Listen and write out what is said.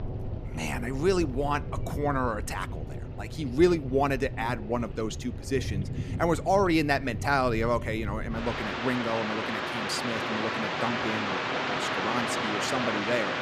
"Man, I really want a corner or a tackle there." Like he really wanted to add one of those two positions, and was already in that mentality of, "Okay, you know, am I looking at Ringo? Am I looking at Cam Smith? Am I looking at Duncan or or, or Skoronsky or somebody there?"